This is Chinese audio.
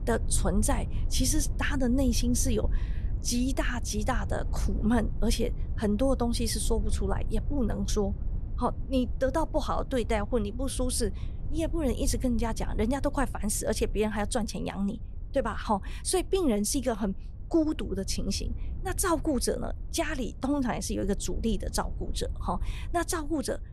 的存在，其实他的内心是有极大极大的苦闷，而且很多东西是说不出来，也不能说。好，你得到不好的对待或你不舒适。你也不能一直跟人家讲，人家都快烦死，而且别人还要赚钱养你，对吧？吼、哦，所以病人是一个很孤独的情形。那照顾者呢？家里通常也是有一个主力的照顾者，哈、哦。那照顾者